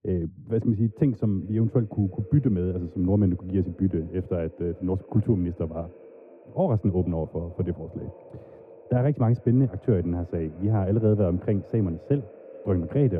øh, hvad skal man sige, ting, som vi eventuelt kunne, kunne bytte med, altså som nordmændene kunne give os i bytte, efter at øh, den norske kulturminister var overraskende åben over for, for, det forslag. Der er rigtig mange spændende aktører i den her sag. Vi har allerede været omkring samerne selv, Drønge Margrethe